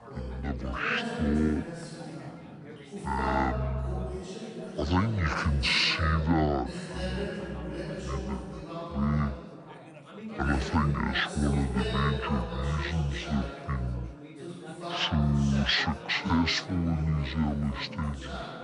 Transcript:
they never stop. Um, I think you can see that in the, in the way that they play. And I think it's one of the major reasons they've been so successful in these early stages.